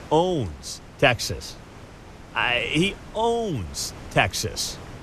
owns Texas. Uh, he owns Texas.